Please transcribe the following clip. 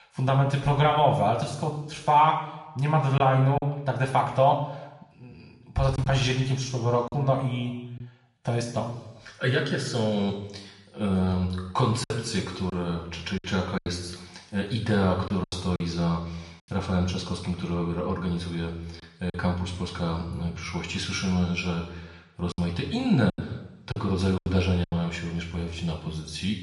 fundamenty programowe, ale to wszystko trwa, nie ma deadlineu tak de facto, poza tym październikiem przyszłego roku, no i to jest to. A jakie są e, koncepcje, które, czy, czy, czy jaka jest idea, która stoi za Rafałem Czaskowskim, który organizuje kampus Polska w przyszłości? Słyszymy, że. Rozmaite inne tego rodzaju wydarzenia mają się również pojawić na opozycji,